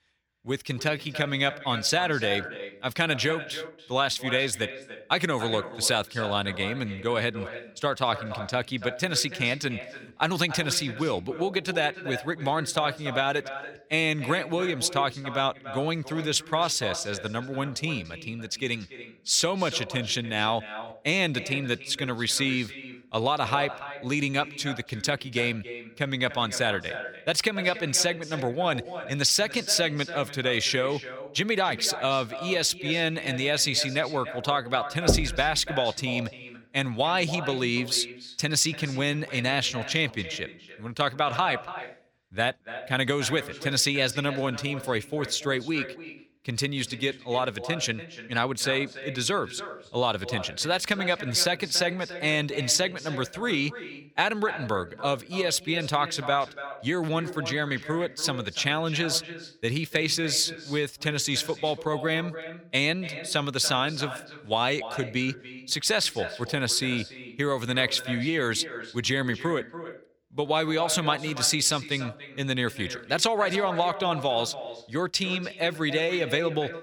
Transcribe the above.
with Kentucky coming up on Saturday. I've kind of joked the last few days that I can overlook the South Carolina game and go ahead and start talking Kentucky, But Tennessee can't. And I don't think Tennessee will. But we'll get to that with Rick Barnes talking about it and grant williams talking about going through this process as the number one team a team that's getting so much attention now and a team that's going to receive a lot of hype leading up to the kentucky game coming up on saturday that's coming up in segment number one in the second segment of today's show jimmy dykes of espn and the sec network will talk about tennessee's basketball team and why he believes tennessee can win a national championship you want to talk about hype that Kind of goes with it. Tennessee as the number one team for a fourth straight week continues to get a lot of attention, and I would say it deserves a lot of attention. So that's coming up in the second segment. And in segment number three, Adam Rittenberg of ESPN talks about year one for Jeremy Pruitt, some of the challenges that he faces with Tennessee's football program, and some of the signs of why it could be successful for Tennessee here over the next few years with Jeremy Pruitt, but why we also might need to see something in the near future that's all right here on locked on vols your team every day available